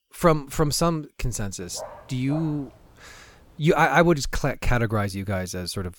from from some consensus, do you, you I, I would just cl- categorize you guys as sort of